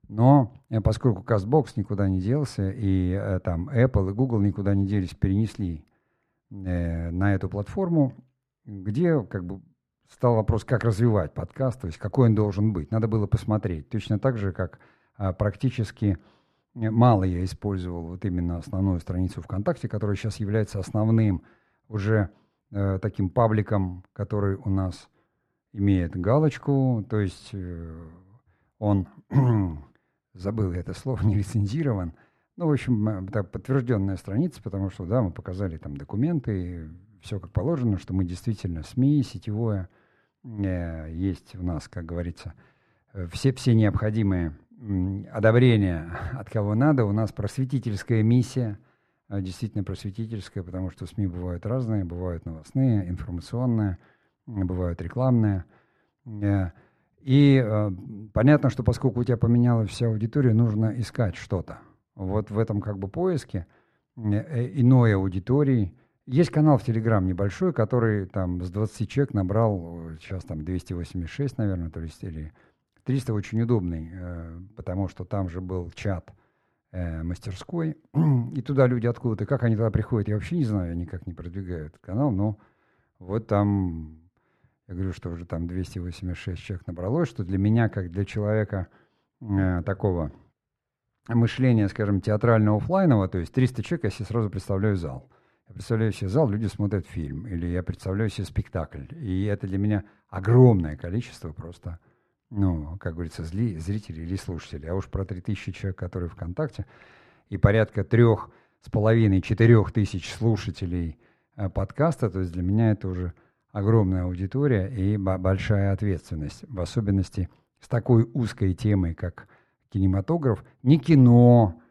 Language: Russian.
но поскольку Кастбокс никуда не делся, и там Apple, и Google никуда не делись, перенесли на эту платформу, где как бы стал вопрос: как развивать подкаст, то есть какой он должен быть. Надо было посмотреть. Точно так же, как практически мало я использовал вот именно основную страницу ВКонтакте, которая сейчас является основным уже таким пабликом, который у нас имеет галочку, то есть он, забыл я это слово, не лицензирован, но, ну, в общем, это подтвержденная страница, потому что, да, мы показали там документы, и все как положено, что мы действительно СМИ, сетевое есть у нас, как говорится, все-все необходимые одобрения от кого надо, у нас просветительская миссия, действительно просветительская, потому что СМИ бывают разные, бывают новостные, информационные, бывают рекламные. И понятно, что поскольку у тебя поменялась вся аудитория, нужно искать что-то. Вот в этом как бы поиске иной аудитории. Есть канал в Телеграм небольшой, который там с 20 человек набрал, сейчас там 286, наверное, то есть 300, очень удобный, потому что там же был чат мастерской, и туда люди откуда-то, как они туда приходят, я вообще не знаю, я никак не продвигаю этот канал, но вот там, я говорю, что уже там 286 человек набралось, что для меня, как для человека э, такого мышления, скажем, театрального, оффлайнового, то есть 300 человек, я себе сразу представляю зал, я представляю себе зал, люди смотрят фильм, или я представляю себе спектакль, и это для меня огромное количество просто ну, как говорится, зрители или слушатели, а уж про 3000 человек, которые ВКонтакте, и порядка трех с половиной, четырех тысяч слушателей подкаста, то есть для меня это уже огромная аудитория и большая ответственность, в особенности с такой узкой темой, как кинематограф, не кино,